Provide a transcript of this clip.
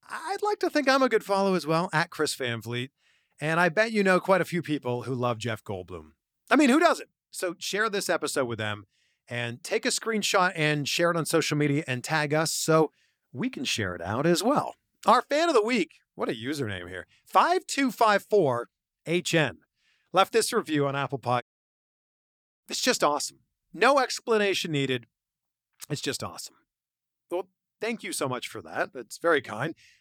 I'd like to think I'm a good follow as well at Chris Fanfleet. And I bet you know quite a few people who love Jeff Goldblum. I mean, who doesn't? So share this episode with them and take a screenshot and share it on social media and tag us so we can share it out as well. Our fan of the week what a username here 5254HN. Left this review on Apple Podcast it's just awesome. No explanation needed. It's just awesome. Well, thank you so much for that. That's very kind.